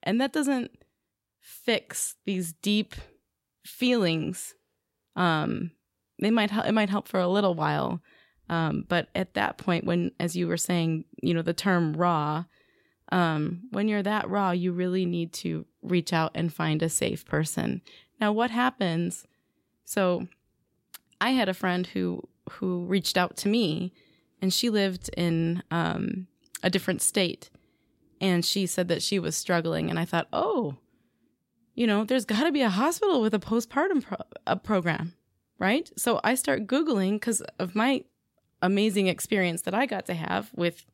and that doesn't Fix these deep feelings um, they might ha- it might help for a little while um, but at that point when as you were saying, you know the term raw, um, when you're that raw, you really need to reach out and find a safe person. now what happens? so I had a friend who who reached out to me and she lived in um, a different state, and she said that she was struggling and I thought, oh you know there's gotta be a hospital with a postpartum pro- a program right so i start googling because of my amazing experience that i got to have with